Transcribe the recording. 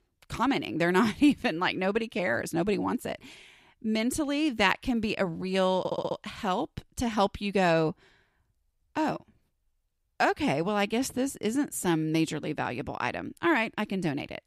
commenting they're not even like nobody cares nobody wants it mentally that can be a real help to help you go oh okay well i guess this isn't some majorly valuable item all right i can donate it